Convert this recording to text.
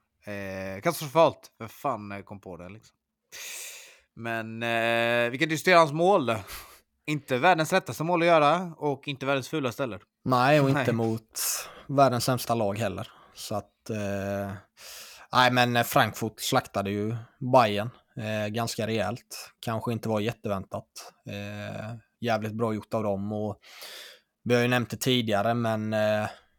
Kastar sig för fan kom på det liksom? Men vi kan inte hans mål. inte världens lättaste mål att göra och inte världens fulla ställer. Nej och nej. inte mot världens sämsta lag heller. Så att... Eh, Nej, men Frankfurt slaktade ju Bayern eh, ganska rejält. Kanske inte var jätteväntat. Eh, jävligt bra gjort av dem. Och vi har ju nämnt det tidigare, men